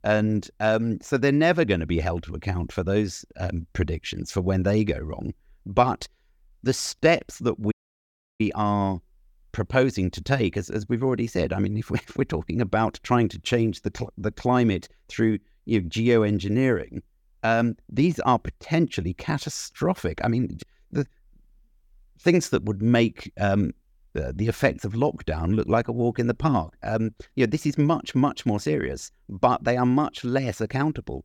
and um, so they're never going to be held to account for those um, predictions for when they go wrong. But the steps that we are proposing to take, as, as we've already said, I mean, if, we, if we're talking about trying to change the, cl- the climate through you know, geoengineering. Um, these are potentially catastrophic. I mean, the things that would make um, the effects of lockdown look like a walk in the park. Um, you know, this is much, much more serious. But they are much less accountable.